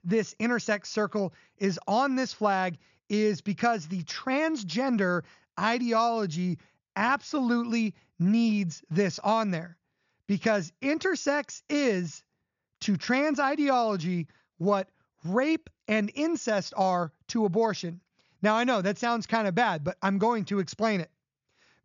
this intersex circle is on this flag is because the transgender ideology absolutely needs this on there. Because intersex is to trans ideology what rape and incest are to abortion. Now, I know that sounds kind of bad, but I'm going to explain it.